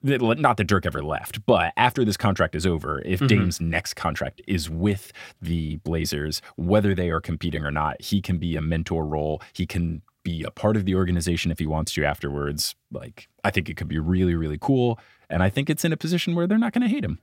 not that Dirk ever left, but after this contract is over, if mm-hmm. Dame's next contract is with the Blazers, whether they are competing or not, he can be a mentor role. He can. Be a part of the organization if he wants to afterwards. Like, I think it could be really, really cool. And I think it's in a position where they're not going to hate him.